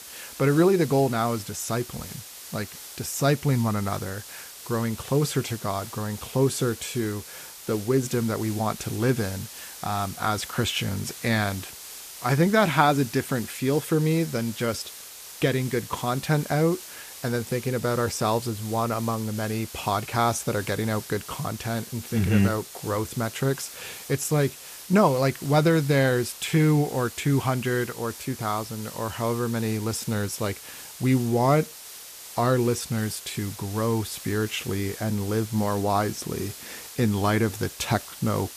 But really, the goal now is discipling, like discipling one another, growing closer to God, growing closer to the wisdom that we want to live in um, as Christians. And I think that has a different feel for me than just getting good content out and then thinking about ourselves as one among the many podcasts that are getting out good content and thinking mm-hmm. about growth metrics. It's like, no, like whether there's two or two hundred or two thousand or however many listeners, like we want our listeners to grow spiritually and live more wisely in light of the techno